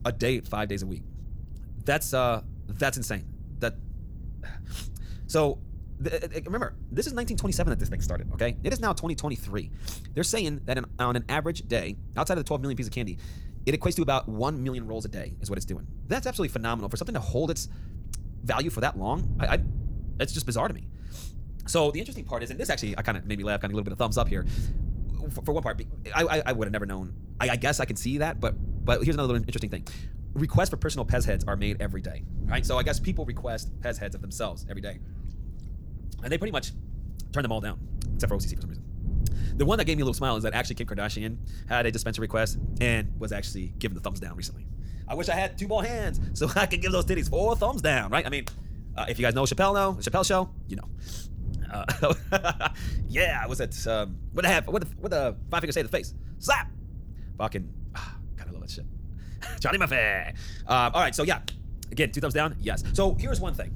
a day, 5 days a week. That's uh that's insane. That so remember this is 1927 that this thing started okay it is now 2023 they're saying that on an average day outside of the 12 million pieces of candy it equates to about 1 million rolls a day is what it's doing that's absolutely phenomenal for something to hold its value for that long I, I, it's just bizarre to me so, the interesting part is, and this actually kind of made me laugh, kind of a little bit of thumbs up here. For, for one part, I, I, I would have never known. I, I guess I can see that, but, but here's another little interesting thing Requests for personal Pez heads are made every day, right? So, I guess people request Pez heads of themselves every day, and they pretty much turn them all down. Except for O.C.C. for some reason, the one that gave me a little smile is that actually Kim Kardashian had a dispenser request and was actually given the thumbs down recently. I wish I had two more hands so I could give those titties four thumbs down. Right? I mean, uh if you guys know Chappelle, know Chappelle Show, you know. Uh, yeah, was it, Um what the have what the what the five fingers say to the face? Slap. Fucking oh, god, I love that shit. Charlie Murphy. Um, all right, so yeah. Again, two thumbs down. Yes. So here's one thing.